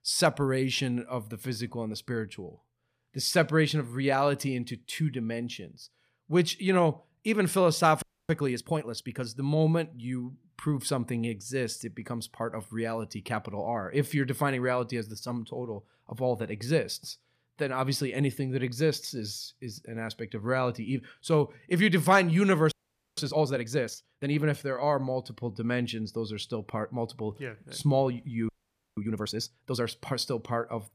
separation of the physical and the spiritual, the separation of reality into two dimensions, which, you know, even philosophically is pointless because the moment you prove something exists, it becomes part of reality, capital R, if you're defining reality as the sum total of all that exists. Then obviously anything that exists is, is an aspect of reality. So if you define universes, all that exists, then even if there are multiple dimensions, those are still part, multiple yeah, small right. U universes, those are par- still part of